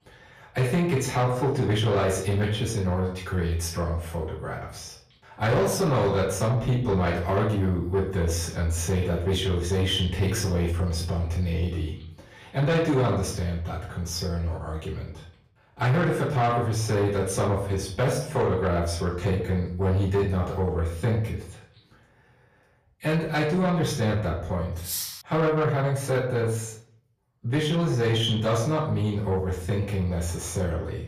I think it's helpful to visualize images in order to create strong photographs. I also know that some people might argue with this and say that visualization takes away from spontaneity. And I do understand that concern or argument. I heard a photographer say that some of his best photographs were taken when he did not overthink it. And I do understand that point. However, having said this, visualization does not mean overthinking necessarily.